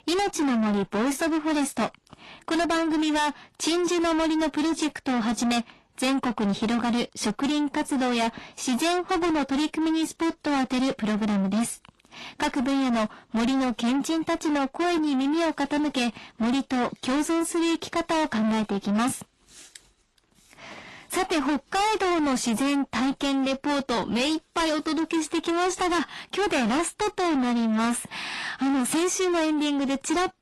命の森ボイスオブフォレストこの番組は珍珠の森のプロジェクトをはじめ全国に広がる植林活動や自然保護の取り組みにスポットを当てるプログラムです各分野の森の県人たちの声に耳を傾け森と共存する生き方を考えていきますさて北海道の自然体験レポートめいっぱいお届けしてきましたが今日でラストとなりますあの先週のエンディングでちらっ